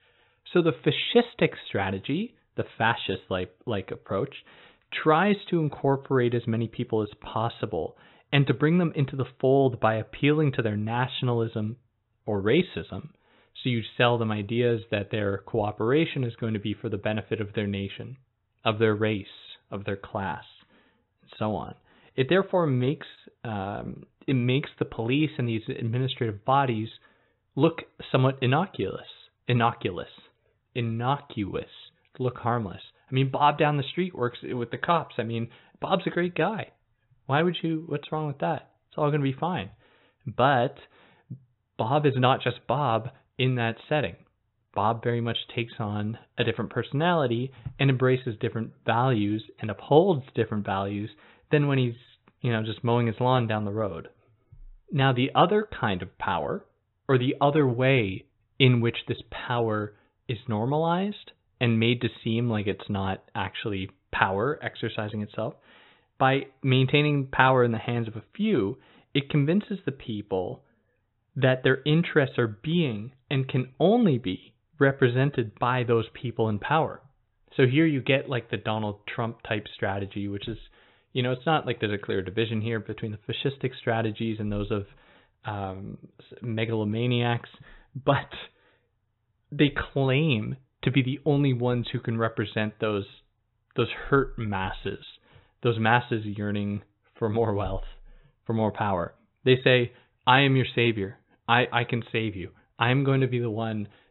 So the fascistic strategy, the fascist like approach, tries to incorporate as many people as possible. And to bring them into the fold by appealing to their nationalism, or racism, so you sell them ideas that their cooperation is going to be for the benefit of their nation, of their race, of their class, and so on. It therefore makes um, it makes the police and these administrative bodies look somewhat innocuous, innocuous, innocuous, look harmless. I mean, Bob down the street works with the cops. I mean, Bob's a great guy. Why would you? What's wrong with that? It's all going to be fine. But Bob is not just Bob in that setting. Bob very much takes on a different personality and embraces different values and upholds different values than when he's, you know, just mowing his lawn down the road. Now the other kind of power or the other way in which this power is normalized and made to seem like it's not actually power exercising itself by maintaining power in the hands of a few it convinces the people that their interests are being and can only be represented by those people in power so here you get like the donald trump type strategy which is you know it's not like there's a clear division here between the fascistic strategies and those of um, megalomaniacs but they claim to be the only ones who can represent those those hurt masses those masses yearning for more wealth, for more power. They say, I am your savior. I, I can save you. I'm going to be the one